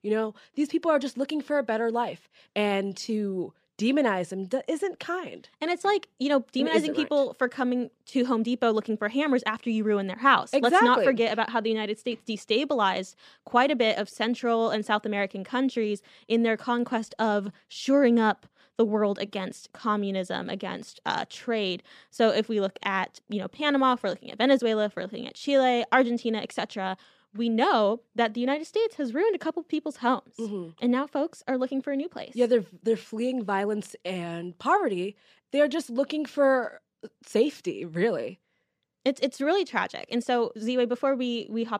You know, these people are just looking for a better life and to demonize them d- isn't kind and it's like you know demonizing I mean, people right? for coming to home depot looking for hammers after you ruin their house exactly. let's not forget about how the united states destabilized quite a bit of central and south american countries in their conquest of shoring up the world against communism against uh, trade so if we look at you know panama if we're looking at venezuela if we're looking at chile argentina etc we know that the United States has ruined a couple of people's homes. Mm-hmm. And now folks are looking for a new place. Yeah, they're they're fleeing violence and poverty. They are just looking for safety, really. It's it's really tragic. And so, Zeewei, before we, we